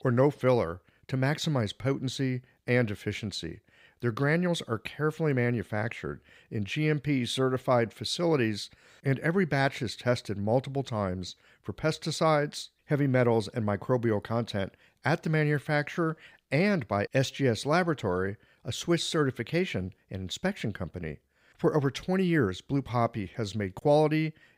or no filler to maximize potency and efficiency. Their granules are carefully manufactured in GMP certified facilities and every batch is tested multiple times for pesticides. Heavy metals and microbial content at the manufacturer and by SGS Laboratory, a Swiss certification and inspection company. For over 20 years, Blue Poppy has made quality